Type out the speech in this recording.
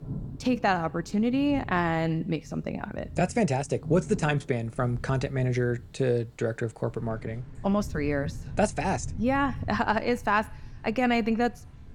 take that opportunity and make something out of it that's fantastic what's the time span from content manager to director of corporate marketing almost three years that's fast yeah it's fast again i think that's